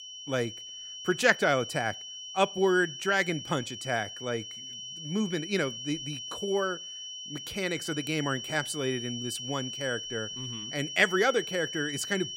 like projectile attack upward dragon punch attack like movement you know the, the core mechanics of the game are encapsulated in this one character mm-hmm. and every other character is kind of